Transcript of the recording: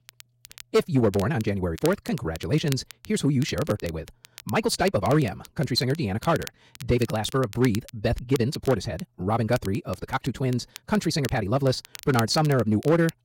if you were born on January 4th, congratulations. Here's who you share a birthday with. Michael Stipe of R.E.M., country singer Deanna Carter, David Glasper of Breathe, Beth Gibbons of Portishead, Robin Guthrie of the Cocteau Twins, country singer Patti Loveless, Bernard Sumner of New Order,